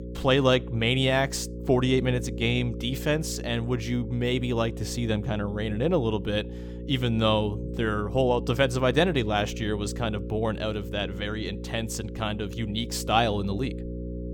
play like maniacs, forty-eight minutes a game defense? And would you maybe like to see them kind of rein it in a little bit, even though their whole defensive identity last year was kind of born out of that very intense and kind of unique style in the league?